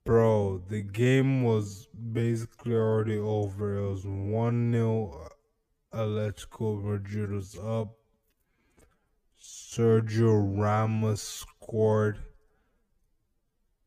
Bro, the game was basically already over. It was one nil. electrical Madrid was up. Sergio Ramos scored